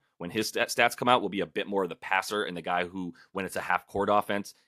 When his stats come out, will be a bit more of the passer and the guy who, when it's a half-court offense,